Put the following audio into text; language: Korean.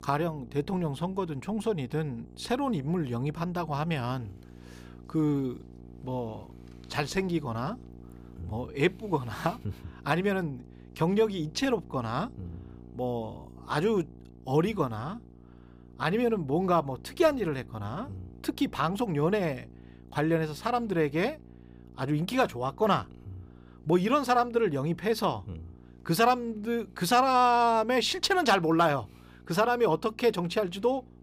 가령 대통령 선거든 총선이든 새로운 인물 영입한다고 하면 그뭐잘 생기거나 뭐 예쁘거나 아니면은 경력이 이채롭거나 뭐 아주 어리거나 아니면은 뭔가 뭐 특이한 일을 했거나 특히 방송 연예 관련해서 사람들에게 아주 인기가 좋았거나 뭐 이런 사람들을 영입해서 그 사람들 그 사람의 실체는 잘 몰라요. 그 사람이 어떻게 정치할지도